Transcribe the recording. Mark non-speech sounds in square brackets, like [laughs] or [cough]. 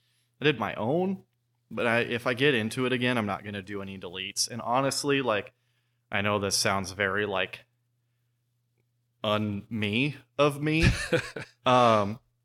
i did my own but i if i get into it again i'm not gonna do any deletes and honestly like i know this sounds very like on me of me [laughs] um